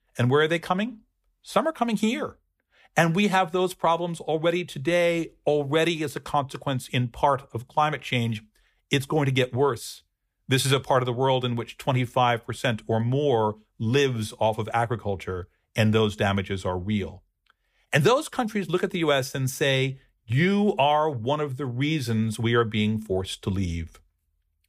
And where are they coming? Some are coming here. And we have those problems already today, already as a consequence in part of climate change. It's going to get worse. This is a part of the world in which 25% or more lives off of agriculture, and those damages are real. And those countries look at the US and say, You are one of the reasons we are being forced to leave.